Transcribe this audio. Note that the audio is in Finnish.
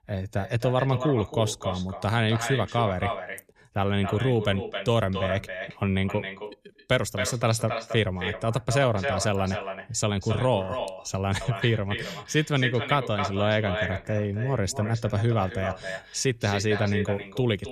et on varmaan kuullut koskaan, mutta hänen yksi hyvä kaveri. Tällainen kuin Ruben Thornbeck on niin kuin perustamassa tällaista firmaa, että otapa seurantaa sellainen, sellainen kuin Roo, sellainen firma. Sitten mä niinku katoin silloin ekan kerran, että ei morjesta, näyttääpä hyvältä. Ja sittenhän siitä niin tulikin